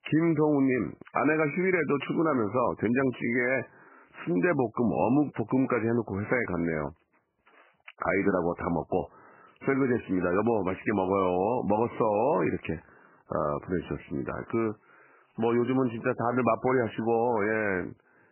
김동우 님, 아내가 휴일에도 출근하면서 된장찌개 순대 볶음, 어묵 볶음까지 해 놓고 회사에 갔네요. 아이들하고 다 먹고 설거지했습니다. 여보, 맛있게 먹어요. 먹었어. 이렇게 어 보내 주셨습니다. 그뭐 요즘은 진짜 다들 맞벌이 하시고 예